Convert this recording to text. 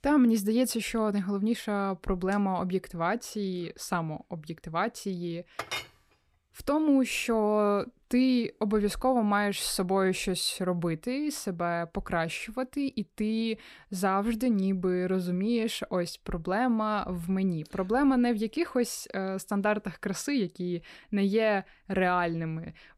Та, мені здається, що найголовніша проблема об'єктивації, самооб'єктивації. В тому, що ти обов'язково маєш з собою щось робити, себе покращувати, і ти завжди, ніби розумієш, ось проблема в мені проблема не в якихось стандартах краси, які не є реальними.